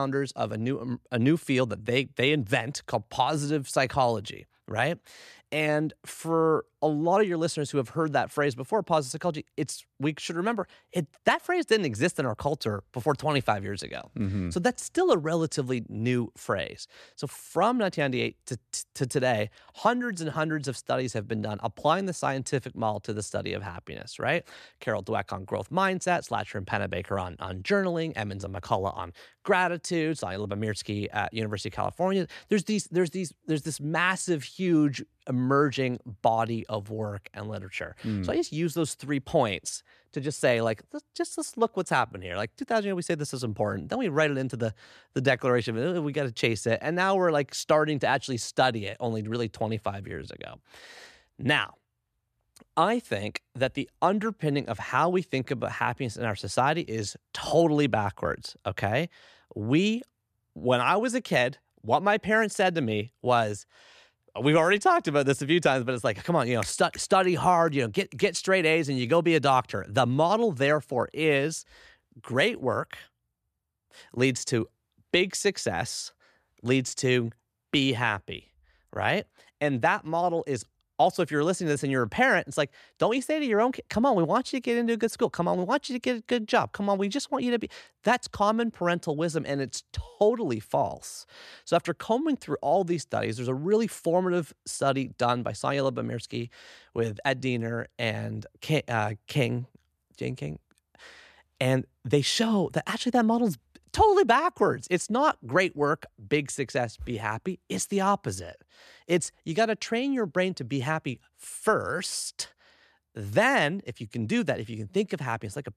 of a new a new field that they they invent called positive psychology. Right. And for a lot of your listeners who have heard that phrase before, positive psychology, it's, we should remember it, that phrase didn't exist in our culture before 25 years ago. Mm-hmm. So that's still a relatively new phrase. So from 1998 to, to, to today, hundreds and hundreds of studies have been done applying the scientific model to the study of happiness, right? Carol Dweck on growth mindset, Slatcher and Pennebaker on, on journaling, Emmons and McCullough on gratitude, Sonia Bemirsky at University of California. There's, these, there's, these, there's this massive, huge, Emerging body of work and literature. Mm. So I just use those three points to just say, like, let's, just let's look what's happened here. Like 2000, you know, we say this is important. Then we write it into the the Declaration. Of, oh, we got to chase it, and now we're like starting to actually study it. Only really 25 years ago. Now, I think that the underpinning of how we think about happiness in our society is totally backwards. Okay, we, when I was a kid, what my parents said to me was. We've already talked about this a few times, but it's like, come on, you know, st- study hard, you know, get get straight A's, and you go be a doctor. The model, therefore, is great work leads to big success, leads to be happy, right? And that model is. Also, if you're listening to this and you're a parent, it's like, don't you say to your own come on, we want you to get into a good school. Come on, we want you to get a good job. Come on, we just want you to be. That's common parental wisdom, and it's totally false. So after combing through all these studies, there's a really formative study done by Sonia bamirsky with Ed Diener and King, uh, King, Jane King, and they show that actually that model is Totally backwards. It's not great work, big success, be happy. It's the opposite. It's you got to train your brain to be happy first. Then, if you can do that, if you can think of happiness like a